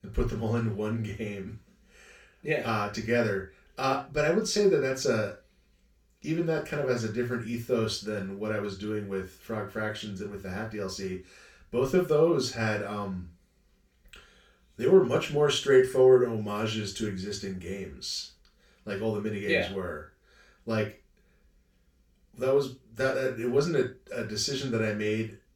and put them all in one game yeah uh together uh but i would say that that's a even that kind of has a different ethos than what i was doing with frog fractions and with the hat dlc both of those had um, they were much more straightforward homages to existing games like all the minigames yeah. were like that was that, that it wasn't a, a decision that i made